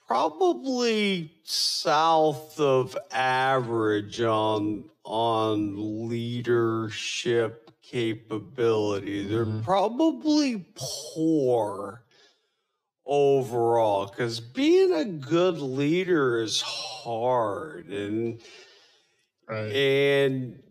south of average on on leadership capability. Mm-hmm. They're probably poor overall because being a good leader is hard. And right. and